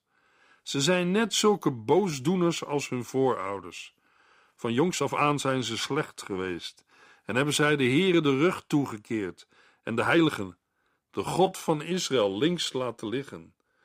Ze zijn net zulke boosdoeners als hun voorouders. Van jongs af aan zijn ze slecht geweest. En hebben zij de Heeren de rug toegekeerd. En de Heiligen, de God van Israël, links laten liggen.